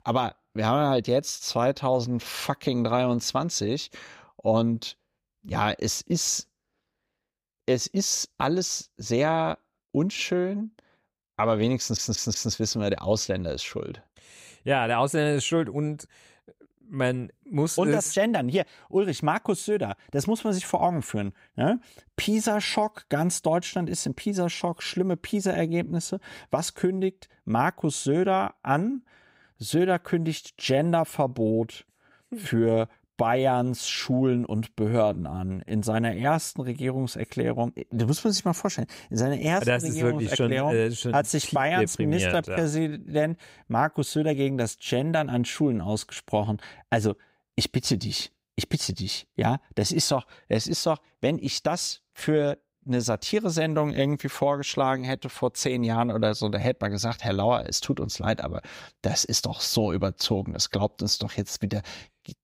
Aber wir haben halt jetzt 2000 fucking 2023 und ja, es ist, es ist alles sehr unschön, aber wenigstens wissen wir, der Ausländer ist schuld. Ja, der Ausländer ist schuld und man muss und es das Gendern hier Ulrich Markus Söder das muss man sich vor Augen führen ne? Pisa Schock ganz Deutschland ist im Pisa Schock schlimme Pisa Ergebnisse was kündigt Markus Söder an Söder kündigt Genderverbot für Bayerns Schulen und Behörden an. In seiner ersten Regierungserklärung, da muss man sich mal vorstellen, in seiner ersten das Regierungserklärung schon, äh, schon hat sich Bayerns Ministerpräsident ja. Markus Söder gegen das Gendern an Schulen ausgesprochen. Also, ich bitte dich, ich bitte dich, ja, das ist doch, das ist doch, wenn ich das für eine Satiresendung irgendwie vorgeschlagen hätte vor zehn Jahren oder so, da hätte man gesagt, Herr Lauer, es tut uns leid, aber das ist doch so überzogen, das glaubt uns doch jetzt wieder,